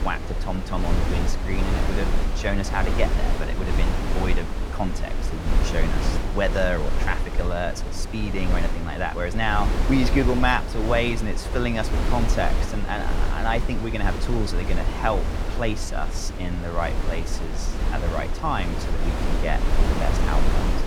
whacked a Tom Tom on the windscreen and it would have shown us how to get there. But it would have been void of. Context. It wouldn't have shown us weather or traffic alerts or speeding or anything like that. Whereas now we use Google Maps or Ways, and it's filling us with context. And and, and I think we're going to have tools that are going to help place us in the right places at the right time, so that we can get the best outcomes.